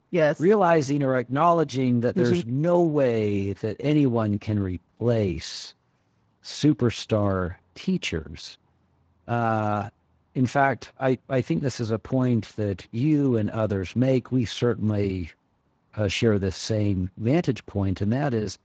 Yes. Realizing or acknowledging that there's no way that anyone can replace superstar teachers. Uh, In fact, I I think this is a point that you and others make. We certainly uh, share the same vantage point, and that is